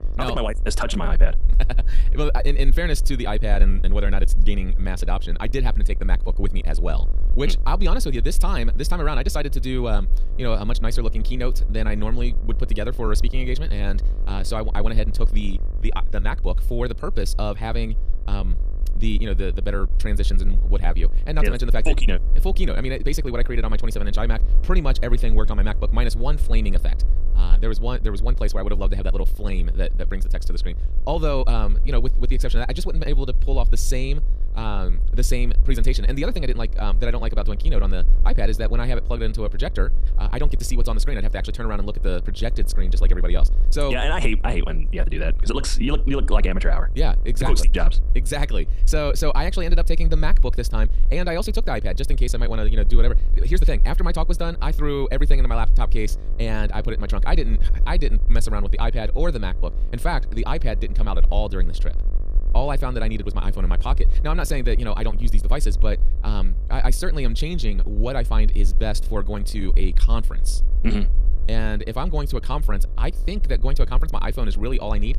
Now, I don't think my wife has touched my iPad. well, I, in in fairness to the iPad and, and whether or not it's gaining mass adoption, I did happen to take the MacBook with me as well. Which mm. I'll be honest with you, this time this time around, I decided to do um, you know a much nicer looking keynote than I normally would put together for a speaking engagement, and uh, so I, w- I went ahead and took the the uh, the MacBook for the purpose of having. Um, the you know the the better transitions and what have you and not yeah. to mention the fact full that, keynote full keynote I mean it, basically what I created on my 27 inch iMac pretty much everything worked on my MacBook minus one flaming effect uh, there was one there was one place where I would have loved to have that little flame that that brings the text to the screen although um, you know with with the exception of that I just wouldn't be able to pull off the same. Um, the same presentation, and the other thing I didn't like um, that I don't like about doing keynote on the iPad is that when I have it plugged into a projector, uh, I don't get to see what's on the screen. I'd have to actually turn around and look at the projected screen, just like everybody else. So yeah, and I hate I hate when you have to do that because it looks you look you look like amateur hour. Yeah, exactly. To quote Steve Jobs exactly. So so I actually ended up taking the MacBook this time and i also took the ipad just in case i might want to you know do whatever here's the thing after my talk was done i threw everything into my laptop case and i put it in my trunk i didn't i didn't mess around with the ipad or the macbook in fact the ipad didn't come out at all during this trip all i found that i needed was my iphone in my pocket now i'm not saying that you know i don't use these devices but um, I, I certainly am changing what I find is best for going to a conference. Mm-hmm. And if I'm going to a conference, I think that going to a conference, my iPhone is really all I need